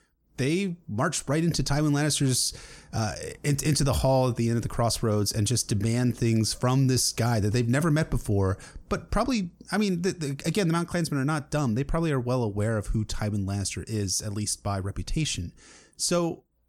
they march right into tywin lannister's uh, in- into the hall at the end of the crossroads and just demand things from this guy that they've never met before but probably i mean the, the, again the mount clansmen are not dumb they probably are well aware of who tywin lannister is at least by reputation so